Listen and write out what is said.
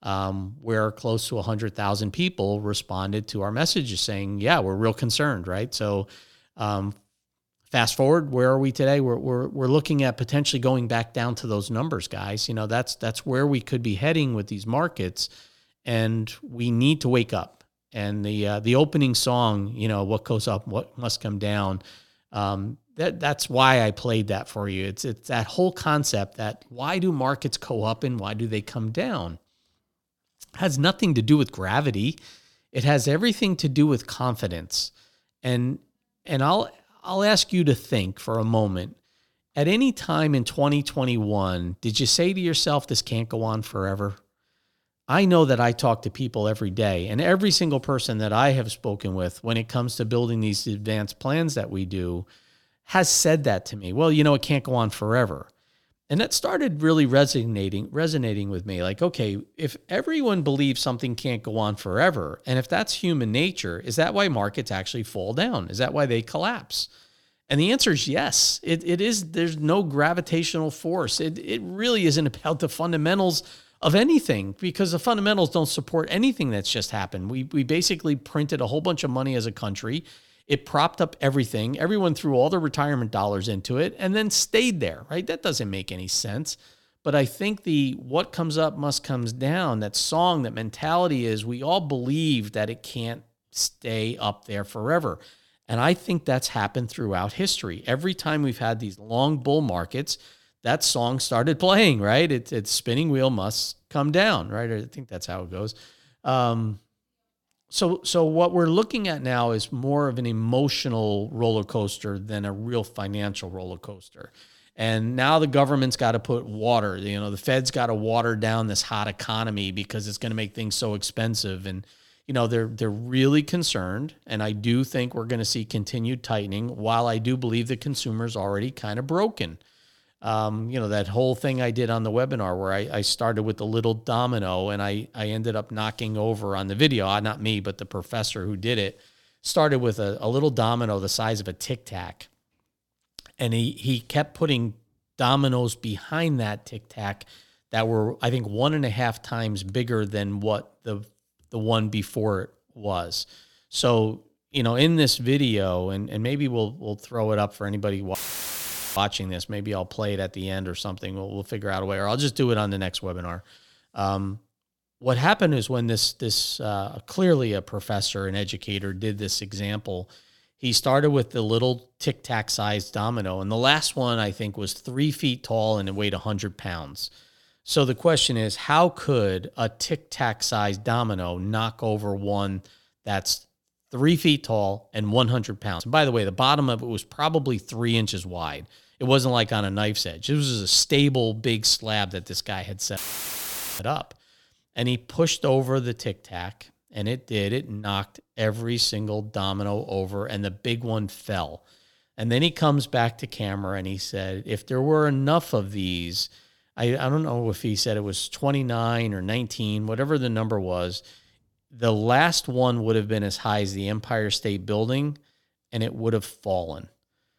um, where close to hundred thousand people responded to our messages saying, yeah, we're real concerned. Right. So, um, Fast forward. Where are we today? We're, we're, we're looking at potentially going back down to those numbers, guys. You know that's that's where we could be heading with these markets, and we need to wake up. And the uh, the opening song, you know, what goes up, what must come down. Um, that that's why I played that for you. It's it's that whole concept that why do markets go up and why do they come down. It has nothing to do with gravity. It has everything to do with confidence. And and I'll. I'll ask you to think for a moment. At any time in 2021, did you say to yourself, this can't go on forever? I know that I talk to people every day, and every single person that I have spoken with when it comes to building these advanced plans that we do has said that to me. Well, you know, it can't go on forever. And that started really resonating, resonating with me like, okay, if everyone believes something can't go on forever, and if that's human nature, is that why markets actually fall down? Is that why they collapse? And the answer is yes, it, it is. There's no gravitational force. It, it really isn't about the fundamentals of anything because the fundamentals don't support anything that's just happened. We, we basically printed a whole bunch of money as a country it propped up everything. Everyone threw all their retirement dollars into it and then stayed there, right? That doesn't make any sense. But I think the what comes up must comes down, that song, that mentality is we all believe that it can't stay up there forever. And I think that's happened throughout history. Every time we've had these long bull markets, that song started playing, right? It, it's spinning wheel must come down, right? I think that's how it goes. Um, so so what we're looking at now is more of an emotional roller coaster than a real financial roller coaster. And now the government's gotta put water, you know, the Fed's gotta water down this hot economy because it's gonna make things so expensive. And, you know, they're they're really concerned. And I do think we're gonna see continued tightening, while I do believe the consumer's already kind of broken. Um, you know, that whole thing I did on the webinar where I, I started with a little domino and I I ended up knocking over on the video, not me, but the professor who did it started with a, a little domino the size of a tic tac. And he, he kept putting dominoes behind that tic tac that were, I think, one and a half times bigger than what the, the one before it was. So, you know, in this video, and, and maybe we'll we'll throw it up for anybody watching this. Maybe I'll play it at the end or something. We'll we'll figure out a way, or I'll just do it on the next webinar. Um, what happened is when this this uh, clearly a professor, an educator, did this example. He started with the little tic tac sized domino, and the last one I think was three feet tall and it weighed a hundred pounds. So the question is, how could a tic tac sized domino knock over one that's Three feet tall and 100 pounds. And by the way, the bottom of it was probably three inches wide. It wasn't like on a knife's edge. It was just a stable big slab that this guy had set up. And he pushed over the tic tac and it did. It knocked every single domino over and the big one fell. And then he comes back to camera and he said, if there were enough of these, I, I don't know if he said it was 29 or 19, whatever the number was. The last one would have been as high as the Empire State Building and it would have fallen.